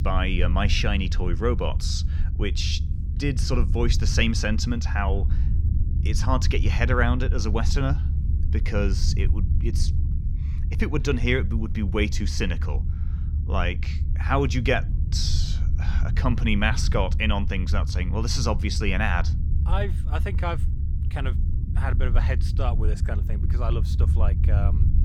by uh, my shiny toy robots which did sort of voice the same sentiment how it's hard to get your head around it as a Westerner because it would. It's, if it were done here, it would be way too cynical. Like, how would you get a company mascot in on things without saying, well, this is obviously an ad? I've, I think I've kind of had a bit of a head start with this kind of thing because I love stuff like, um,